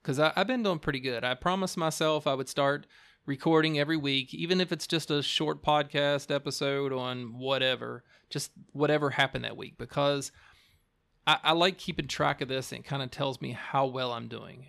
i've been doing pretty good i promised myself i would start recording every week even if it's just a short podcast episode on whatever just whatever happened that week because i, I like keeping track of this and it kind of tells me how well i'm doing